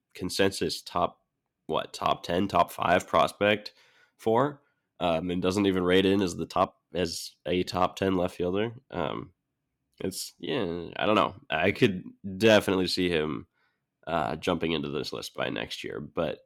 consensus top what top 10 top 5 prospect for um, and doesn't even rate in as the top as a top 10 left fielder um, it's yeah i don't know i could definitely see him uh, jumping into this list by next year but